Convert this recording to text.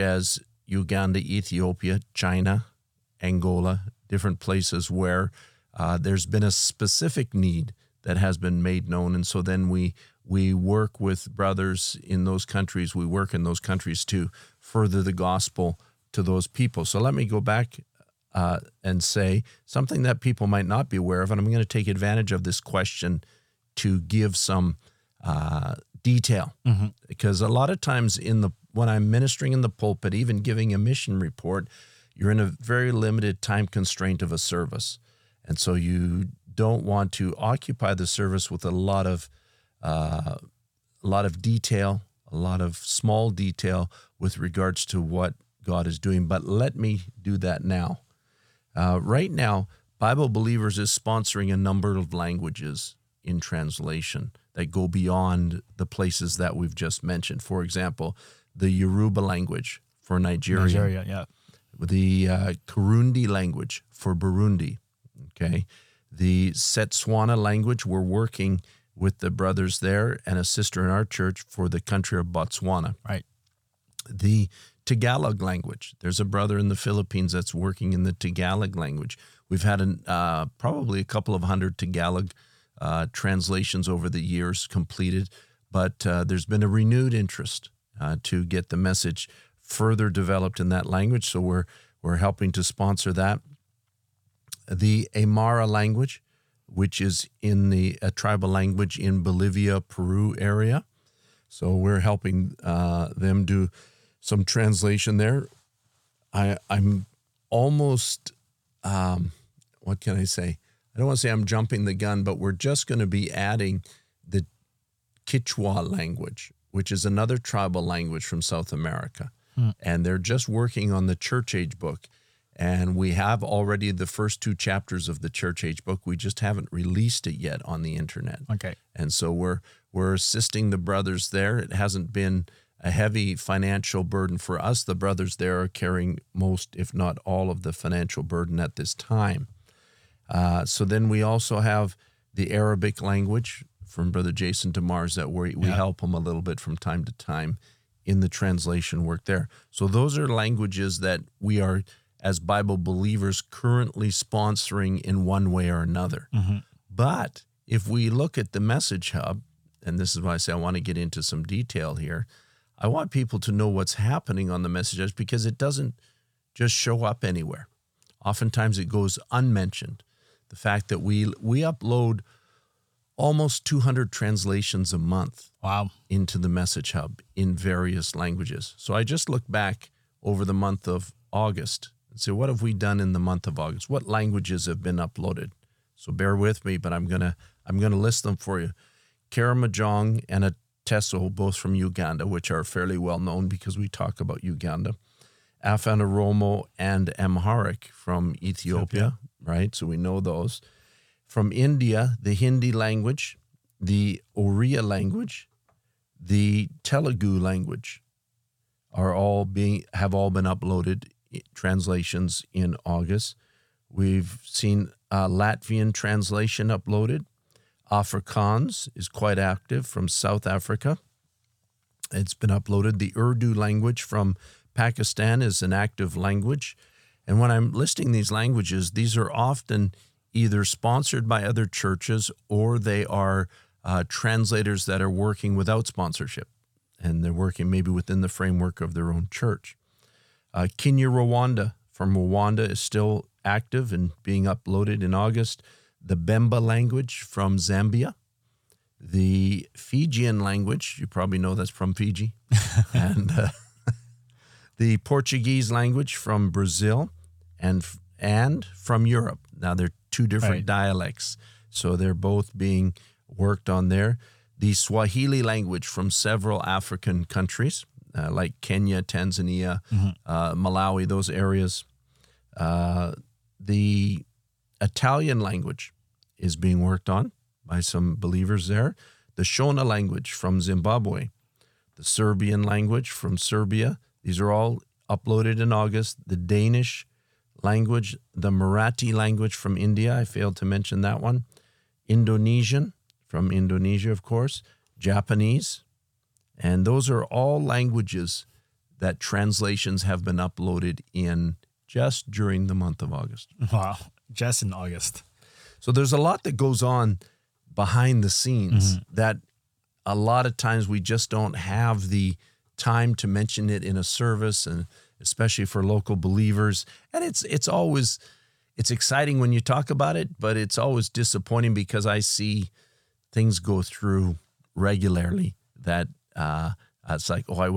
as Uganda, Ethiopia, China, Angola, different places where uh, there's been a specific need that has been made known, and so then we we work with brothers in those countries. We work in those countries to further the gospel to those people. So let me go back uh, and say something that people might not be aware of, and I'm going to take advantage of this question to give some. Uh, detail mm-hmm. because a lot of times in the when i'm ministering in the pulpit even giving a mission report you're in a very limited time constraint of a service and so you don't want to occupy the service with a lot of uh, a lot of detail a lot of small detail with regards to what god is doing but let me do that now uh, right now bible believers is sponsoring a number of languages in translation that go beyond the places that we've just mentioned. For example, the Yoruba language for Nigeria, Nigeria yeah. The uh, Kurundi language for Burundi, okay. The Setswana language. We're working with the brothers there and a sister in our church for the country of Botswana, right? The Tagalog language. There's a brother in the Philippines that's working in the Tagalog language. We've had an, uh, probably a couple of hundred Tagalog. Uh, translations over the years completed, but uh, there's been a renewed interest uh, to get the message further developed in that language. so we're we're helping to sponsor that. The Amara language, which is in the a tribal language in Bolivia, Peru area. So we're helping uh, them do some translation there. I, I'm almost um, what can I say? i don't want to say i'm jumping the gun but we're just going to be adding the quechua language which is another tribal language from south america mm. and they're just working on the church age book and we have already the first two chapters of the church age book we just haven't released it yet on the internet okay and so we're, we're assisting the brothers there it hasn't been a heavy financial burden for us the brothers there are carrying most if not all of the financial burden at this time uh, so, then we also have the Arabic language from Brother Jason to Mars that we, we yeah. help him a little bit from time to time in the translation work there. So, those are languages that we are, as Bible believers, currently sponsoring in one way or another. Mm-hmm. But if we look at the Message Hub, and this is why I say I want to get into some detail here, I want people to know what's happening on the Message Hub because it doesn't just show up anywhere. Oftentimes it goes unmentioned. The fact that we we upload almost 200 translations a month wow. into the message hub in various languages. So I just look back over the month of August and say, what have we done in the month of August? What languages have been uploaded? So bear with me, but I'm gonna I'm gonna list them for you: Karamajong and Ateso, both from Uganda, which are fairly well known because we talk about Uganda. Afanarromo and Amharic from Ethiopia. Yeah. Right, so we know those. From India, the Hindi language, the Oriya language, the Telugu language are all being, have all been uploaded translations in August. We've seen a Latvian translation uploaded. Afrikaans is quite active from South Africa. It's been uploaded. The Urdu language from Pakistan is an active language. And when I'm listing these languages, these are often either sponsored by other churches or they are uh, translators that are working without sponsorship. And they're working maybe within the framework of their own church. Uh, Kenya, Rwanda from Rwanda is still active and being uploaded in August. The Bemba language from Zambia. The Fijian language, you probably know that's from Fiji. and. Uh, the Portuguese language from Brazil, and and from Europe. Now they're two different right. dialects, so they're both being worked on there. The Swahili language from several African countries, uh, like Kenya, Tanzania, mm-hmm. uh, Malawi. Those areas. Uh, the Italian language is being worked on by some believers there. The Shona language from Zimbabwe. The Serbian language from Serbia. These are all uploaded in August. The Danish language, the Marathi language from India. I failed to mention that one. Indonesian from Indonesia, of course. Japanese. And those are all languages that translations have been uploaded in just during the month of August. Wow. Just in August. So there's a lot that goes on behind the scenes mm-hmm. that a lot of times we just don't have the. Time to mention it in a service, and especially for local believers. And it's it's always it's exciting when you talk about it, but it's always disappointing because I see things go through regularly that uh, it's like, oh, I